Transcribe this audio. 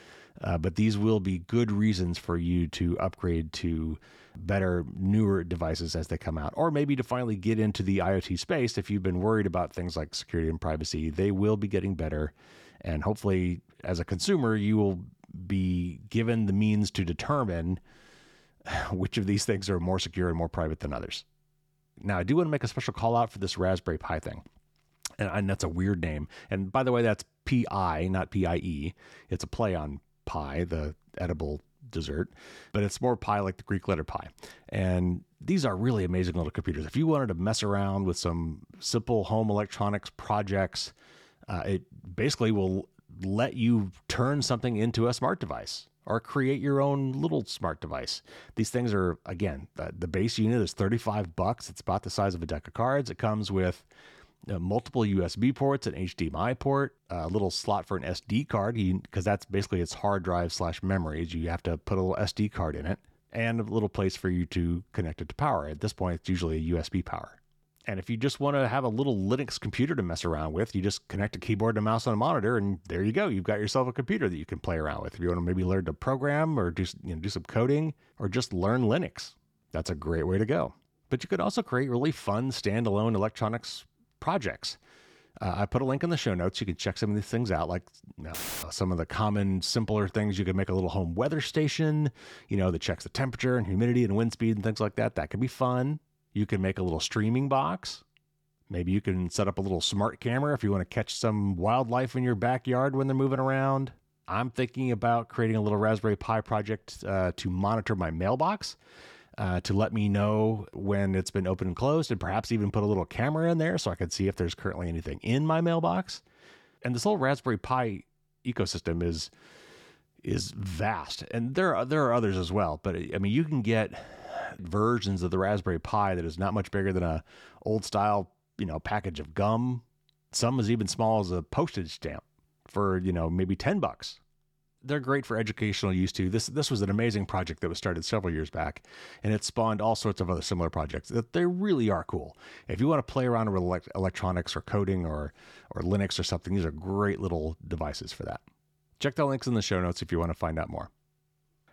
Uh, but these will be good reasons for you to upgrade to better, newer devices as they come out. Or maybe to finally get into the IoT space if you've been worried about things like security and privacy, they will be getting better. And hopefully, as a consumer, you will be given the means to determine which of these things are more secure and more private than others now i do want to make a special call out for this raspberry pi thing and, and that's a weird name and by the way that's pi not p-i-e it's a play on pie the edible dessert but it's more pie like the greek letter pi and these are really amazing little computers if you wanted to mess around with some simple home electronics projects uh, it basically will let you turn something into a smart device or create your own little smart device. These things are again the, the base unit is thirty five bucks. It's about the size of a deck of cards. It comes with uh, multiple USB ports, an HDMI port, a little slot for an SD card, because that's basically its hard drive slash memories. You have to put a little SD card in it, and a little place for you to connect it to power. At this point, it's usually a USB power and if you just want to have a little linux computer to mess around with you just connect a keyboard and a mouse on a monitor and there you go you've got yourself a computer that you can play around with if you want to maybe learn to program or just, you know, do some coding or just learn linux that's a great way to go but you could also create really fun standalone electronics projects uh, i put a link in the show notes you can check some of these things out like you know, some of the common simpler things you could make a little home weather station you know that checks the temperature and humidity and wind speed and things like that that could be fun you can make a little streaming box. Maybe you can set up a little smart camera if you want to catch some wildlife in your backyard when they're moving around. I'm thinking about creating a little Raspberry Pi project uh, to monitor my mailbox uh, to let me know when it's been opened and closed, and perhaps even put a little camera in there so I can see if there's currently anything in my mailbox. And this whole Raspberry Pi ecosystem is. Is vast, and there are there are others as well. But I mean, you can get versions of the Raspberry Pi that is not much bigger than a old style, you know, package of gum. Some as even small as a postage stamp for you know maybe ten bucks. They're great for educational use too. This this was an amazing project that was started several years back, and it spawned all sorts of other similar projects. That they really are cool. If you want to play around with electronics or coding or or Linux or something, these are great little devices for that. Check the links in the show notes if you want to find out more.